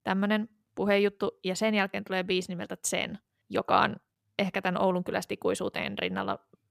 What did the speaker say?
puheenjuttu, ja sen jälkeen tulee biis nimeltä Zen, joka on ehkä tän Oulun kuisuuteen rinnalla